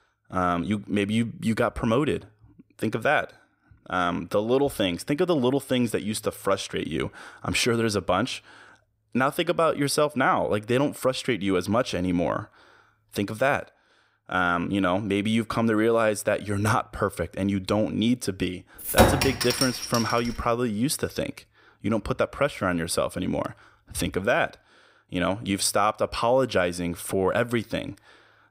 um, you, maybe you, you got promoted think of that um, the little things, think of the little things that used to frustrate you. I'm sure there's a bunch. Now think about yourself now. Like they don't frustrate you as much anymore. Think of that. Um, you know, maybe you've come to realize that you're not perfect and you don't need to be. That's a big difference from how you probably used to think. You don't put that pressure on yourself anymore. Think of that. You know, you've stopped apologizing for everything.